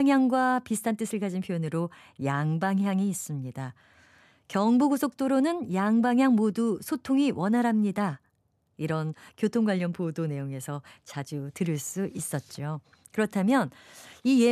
비슷한 뜻을 가진 표현으로 양방향이 있습니다. 경부고속도로는 양방향 모두 소통이 원활합니다. 이런 교통 관련 보도 내용에서 자주 들을 수 있었죠. 그렇다면 이